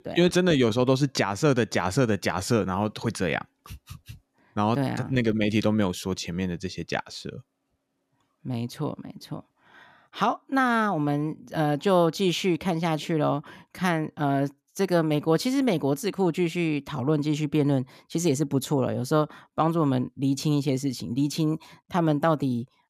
、啊、因为真的有时候都是假设的假设的假设，然后会这样，啊、然后那个媒体都没有说前面的这些假设。没错没错。好，那我们呃就继续看下去喽，看呃。这个美国其实，美国智库继续讨论、继续辩论，其实也是不错了。有时候帮助我们厘清一些事情，厘清他们到底